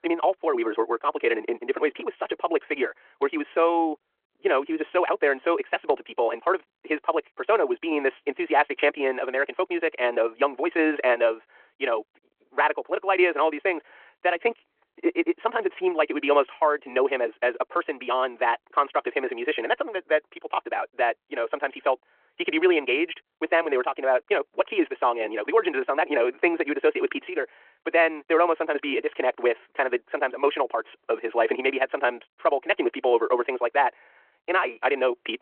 i mean all four weavers were, were complicated in, in, in different ways pete was such a public figure where he was so you know he was just so out there and so accessible to people and part of his public persona was being this enthusiastic champion of american folk music and of young voices and of you know radical political ideas and all of these things that i think it, it, it sometimes it seemed like it would be almost hard to know him as as a person beyond that construct of him as a musician. And that's something that, that people talked about. That, you know, sometimes he felt he could be really engaged with them when they were talking about, you know, what key is this song in, you know, the origins of the song, that you know, things that you would associate with Pete Seeger. But then there would almost sometimes be a disconnect with kind of the sometimes emotional parts. Of his life, and he maybe had sometimes trouble connecting with people over, over things like that. And I I didn't know Pete.